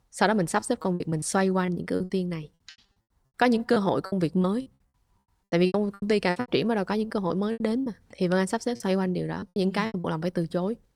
sau đó mình sắp xếp công việc mình xoay quanh những cái ưu tiên này có những cơ hội công việc mới tại vì công, công ty càng phát triển bắt đầu có những cơ hội mới nó đến mà thì vẫn anh sắp xếp xoay quanh điều đó có những cái mà bộ lòng phải từ chối